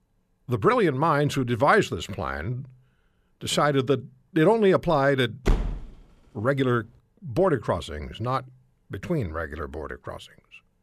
the brilliant minds who devised this plan decided that it only applied at regular. Border crossings, not between regular border crossings.